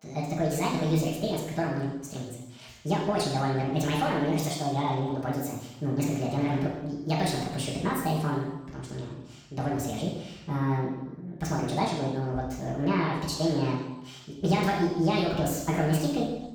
это такой дизайн, такой user experience, к которому нужно стремиться. Я очень доволен этим айфоном, и мне кажется, что я им буду пользоваться ну, несколько лет. Я, наверное, про... я точно пропущу 15-й айфон, Потому что у меня довольно свежий. Посмотрим, что дальше будет. Но ну, вот у меня впечатление. Я, отв... я его купил с огромной скидкой,